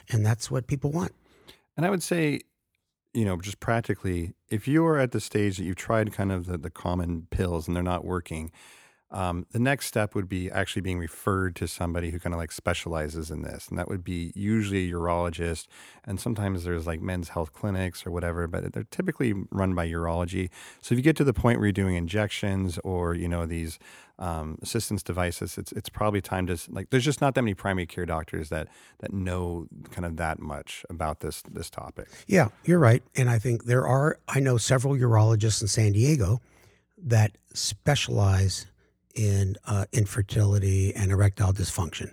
and that's what people want. And I would say, you know, just practically, if you are at the stage that you've tried kind of the, the common pills and they're not working. Um, the next step would be actually being referred to somebody who kind of like specializes in this, and that would be usually a urologist. And sometimes there's like men's health clinics or whatever, but they're typically run by urology. So if you get to the point where you're doing injections or you know these um, assistance devices, it's it's probably time to like. There's just not that many primary care doctors that that know kind of that much about this this topic. Yeah, you're right, and I think there are. I know several urologists in San Diego that specialize. In uh, infertility and erectile dysfunction,